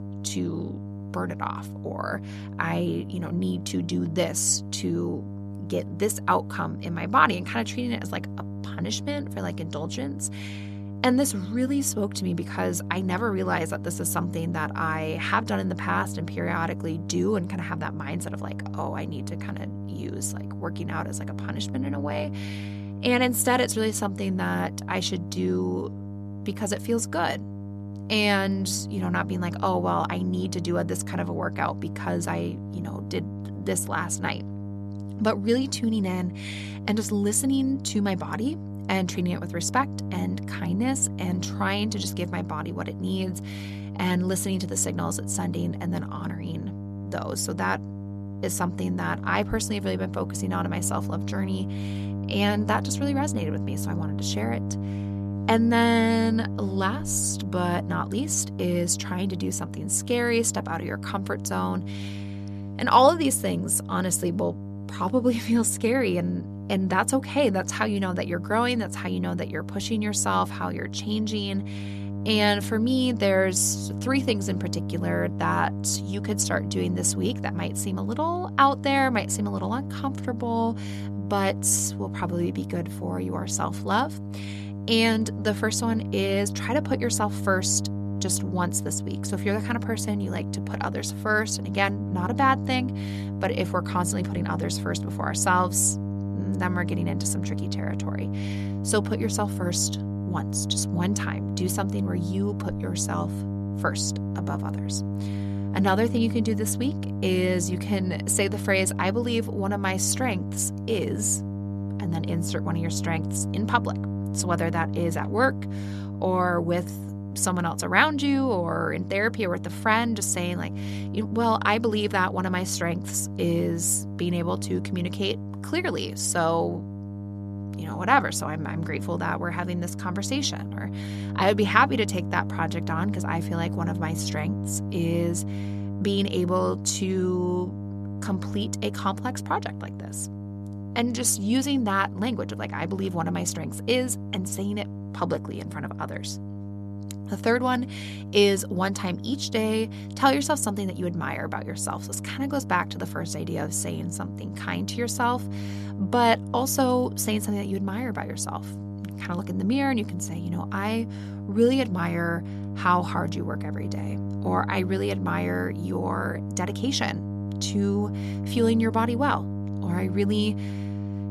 to burn it off. Or I, you know, need to do this to, Get this outcome in my body and kind of treating it as like a punishment for like indulgence. And this really spoke to me because I never realized that this is something that I have done in the past and periodically do and kind of have that mindset of like, oh, I need to kind of use like working out as like a punishment in a way. And instead, it's really something that I should do because it feels good. And, you know, not being like, oh, well, I need to do a, this kind of a workout because I, you know, did this last night. But really tuning in and just listening to my body and treating it with respect and kindness and trying to just give my body what it needs and listening to the signals it's sending and then honoring those. So, that is something that I personally have really been focusing on in my self love journey. And that just really resonated with me. So, I wanted to share it. And then, last but not least, is trying to do something scary, step out of your comfort zone. And all of these things, honestly, will probably feel scary and and that's okay. That's how you know that you're growing. That's how you know that you're pushing yourself, how you're changing. And for me, there's three things in particular that you could start doing this week that might seem a little out there, might seem a little uncomfortable, but will probably be good for your self-love. And the first one is try to put yourself first. Just once this week. So, if you're the kind of person you like to put others first, and again, not a bad thing, but if we're constantly putting others first before ourselves, then we're getting into some tricky territory. So, put yourself first once, just one time. Do something where you put yourself first above others. Another thing you can do this week is you can say the phrase, I believe one of my strengths is, and then insert one of your strengths in public. So, whether that is at work or with, Someone else around you, or in therapy, or with a friend, just saying, like, well, I believe that one of my strengths is being able to communicate clearly. So, you know, whatever. So I'm, I'm grateful that we're having this conversation, or I would be happy to take that project on because I feel like one of my strengths is being able to complete a complex project like this. And just using that language of, like, I believe one of my strengths is, and saying it publicly in front of others. The third one is one time each day, tell yourself something that you admire about yourself. So, this kind of goes back to the first idea of saying something kind to yourself, but also saying something that you admire about yourself. You kind of look in the mirror and you can say, you know, I really admire how hard you work every day. Or, I really admire your dedication to fueling your body well. Or, I really